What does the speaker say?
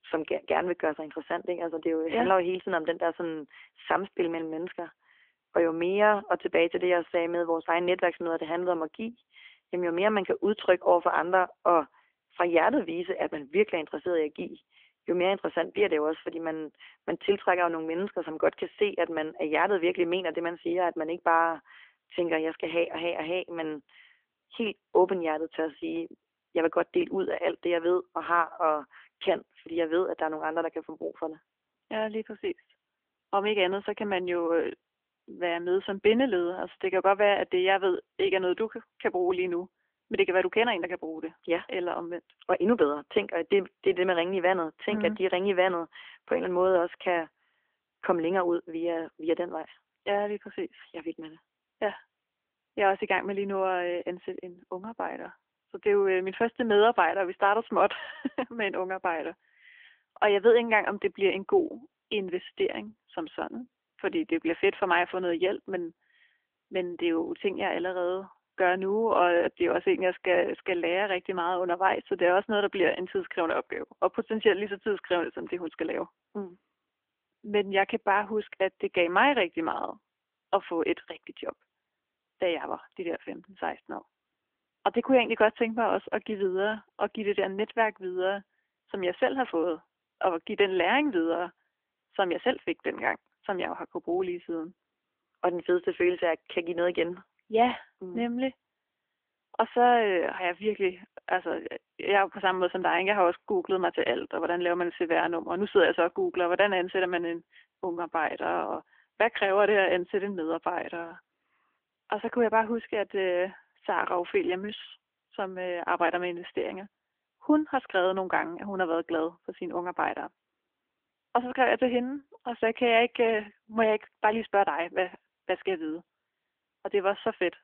som gerne vil gøre sig interessant. Ikke? Altså, det jo, ja. handler jo hele tiden om den der sådan samspil mellem mennesker. Og jo mere, og tilbage til det jeg sagde med vores egen netværksmøder, det handlede om at give, jamen, jo mere man kan udtrykke over for andre og fra hjertet vise, at man virkelig er interesseret i at give, jo mere interessant bliver det jo også, fordi man, man tiltrækker jo nogle mennesker, som godt kan se, at man af hjertet virkelig mener det, man siger, at man ikke bare tænker, at jeg skal have og have og have, men helt åbenhjertet til at sige, at jeg vil godt dele ud af alt det, jeg ved og har. og kan, fordi jeg ved, at der er nogle andre, der kan få brug for det. Ja, lige præcis. Om ikke andet, så kan man jo være med som bindeled. Altså Det kan jo godt være, at det, jeg ved, ikke er noget, du kan bruge lige nu. Men det kan være, at du kender en, der kan bruge det. Ja. Eller omvendt. Og endnu bedre. Tænk, at det, det er det med at ringe i vandet. Tænk, mm. at de at ringe i vandet på en eller anden måde også kan komme længere ud via, via den vej. Ja, lige præcis. Jeg er med det. Ja. Jeg er også i gang med lige nu at ansætte en arbejder. Så det er jo min første medarbejder, og vi starter småt med en unge arbejder. Og jeg ved ikke engang, om det bliver en god investering som sådan. Fordi det bliver fedt for mig at få noget hjælp, men, men det er jo ting, jeg allerede gør nu, og det er jo også en, jeg skal, skal lære rigtig meget undervejs. Så det er også noget, der bliver en tidskrævende opgave. Og potentielt lige så tidskrævende, som det, hun skal lave. Mm. Men jeg kan bare huske, at det gav mig rigtig meget at få et rigtigt job, da jeg var de der 15-16 år. Og det kunne jeg egentlig godt tænke mig også at give videre, og give det der netværk videre, som jeg selv har fået, og give den læring videre, som jeg selv fik dengang, som jeg har kunnet bruge lige siden. Og den fedeste følelse er, at jeg kan give noget igen. Ja, mm. nemlig. Og så har jeg virkelig, altså jeg er på samme måde som dig, jeg har også googlet mig til alt, og hvordan laver man et CVR-nummer, og nu sidder jeg så og googler, hvordan ansætter man en unge arbejder og hvad kræver det at ansætte en medarbejder? Og så kunne jeg bare huske, at Sara Ophelia Møs, som arbejder med investeringer, hun har skrevet nogle gange, at hun har været glad for sine unge arbejdere. Og så skrev jeg til hende, og så må jeg ikke bare lige spørge dig, hvad, hvad skal jeg vide? Og det var så fedt.